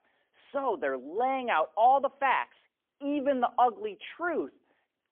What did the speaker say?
So they're laying out all the facts, even the ugly truth,